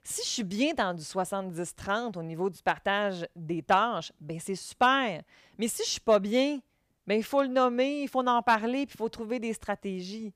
Si je suis bien dans du 70-30 au niveau du partage des tâches, ben c'est super. Mais si je ne suis pas bien, bien, il faut le nommer, il faut en parler puis il faut trouver des stratégies.